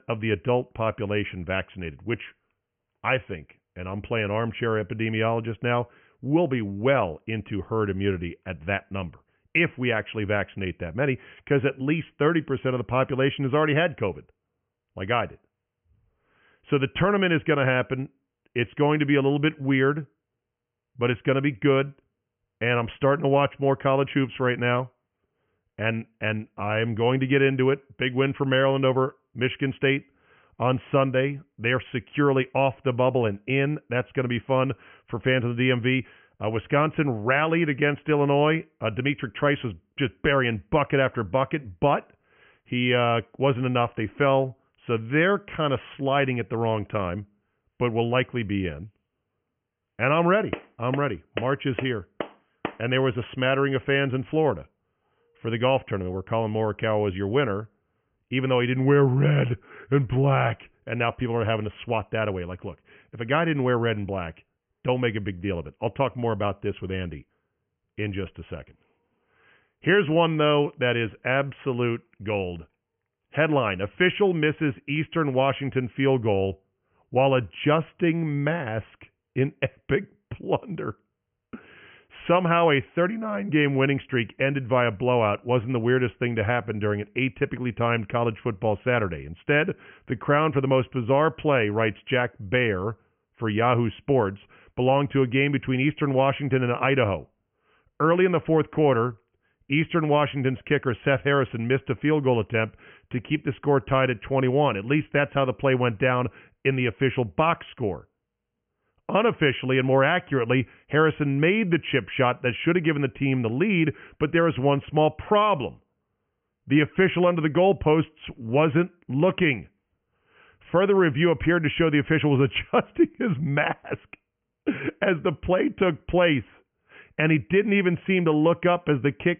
of the adult population vaccinated, which I think and I'm playing armchair epidemiologist now. We'll be well into herd immunity at that number if we actually vaccinate that many because at least 30% of the population has already had covid, like I did. So the tournament is going to happen. It's going to be a little bit weird, but it's going to be good. And I'm starting to watch more college hoops right now. And and I'm going to get into it. Big win for Maryland over Michigan State. On Sunday, they're securely off the bubble and in. That's going to be fun for fans of the DMV. Uh, Wisconsin rallied against Illinois. Uh, Demetric Trice was just burying bucket after bucket, but he uh, wasn't enough. They fell, so they're kind of sliding at the wrong time, but will likely be in. And I'm ready. I'm ready. March is here, and there was a smattering of fans in Florida for the golf tournament where Colin Morikawa was your winner. Even though he didn't wear red and black. And now people are having to swat that away. Like, look, if a guy didn't wear red and black, don't make a big deal of it. I'll talk more about this with Andy in just a second. Here's one, though, that is absolute gold. Headline Official misses Eastern Washington field goal while adjusting mask in epic plunder. Somehow, a 39-game winning streak ended via blowout wasn't the weirdest thing to happen during an atypically timed college football Saturday. Instead, the crown for the most bizarre play, writes Jack Bear for Yahoo Sports, belonged to a game between Eastern Washington and Idaho. Early in the fourth quarter, Eastern Washington's kicker Seth Harrison missed a field goal attempt to keep the score tied at 21. At least that's how the play went down in the official box score. Unofficially and more accurately, Harrison made the chip shot that should have given the team the lead, but there is one small problem. The official under the goalposts wasn't looking. Further review appeared to show the official was adjusting his mask as the play took place, and he didn't even seem to look up as the